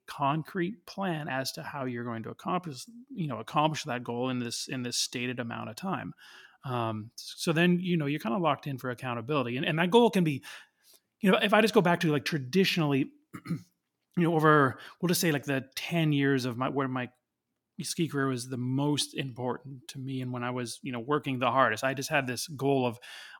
concrete plan as to how you're going to accomplish, you know, accomplish that goal in this, in this stated amount of time. Um, so then, you know, you're kind of locked in for accountability and, and that goal can be, you know, if I just go back to like traditionally, you know, over, we'll just say like the 10 years of my, where my ski career was the most important to me. And when I was, you know, working the hardest, I just had this goal of,